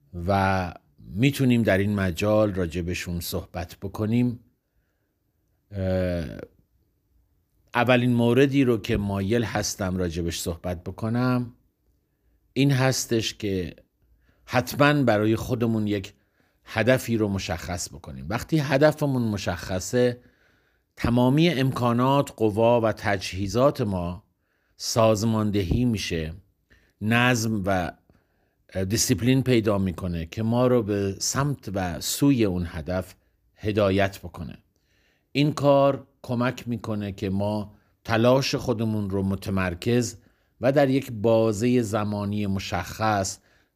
و میتونیم در این مجال راجع بهشون صحبت بکنیم اولین موردی رو که مایل هستم راجبش صحبت بکنم این هستش که حتما برای خودمون یک هدفی رو مشخص بکنیم وقتی هدفمون مشخصه تمامی امکانات قوا و تجهیزات ما سازماندهی میشه نظم و دیسیپلین پیدا میکنه که ما رو به سمت و سوی اون هدف هدایت بکنه این کار کمک میکنه که ما تلاش خودمون رو متمرکز و در یک بازه زمانی مشخص